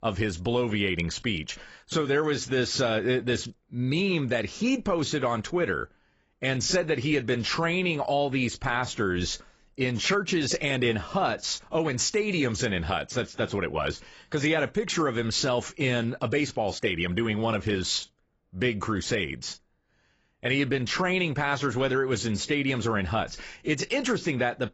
of his bloviating speech so there was this uh, this meme that he posted on twitter and said that he had been training all these pastors in churches and in huts oh in stadiums and in huts that's that's what it was cuz he had a picture of himself in a baseball stadium doing one of his big crusades and he had been training pastors whether it was in stadiums or in huts it's interesting that the